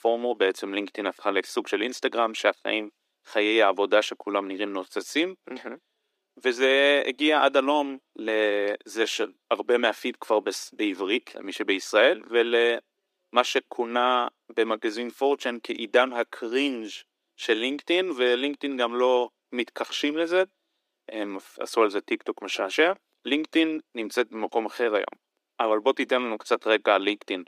פורמו, בעצם לינקדאין הפכה לסוג של אינסטגרם, שאפשר חיי העבודה שכולם נראים נוצצים. וזה הגיע עד הלום לזה שהרבה מהפיד כבר בעברית, מי שבישראל, ולמה שכונה במגזין פורצ'ן כעידן הקרינג' של לינקדאין, ולינקדאין גם לא מתכחשים לזה, הם עשו על זה טיק טוק משעשע. לינקדאין נמצאת במקום אחר היום, אבל בוא תיתן לנו קצת רגע לינקדאין.